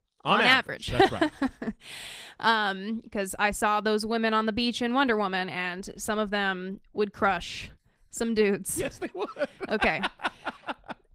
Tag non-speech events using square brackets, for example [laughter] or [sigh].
On, on average. average. That's right. Because [laughs] um, I saw those women on the beach in Wonder Woman, and some of them would crush some dudes. Yes, they would. [laughs] okay.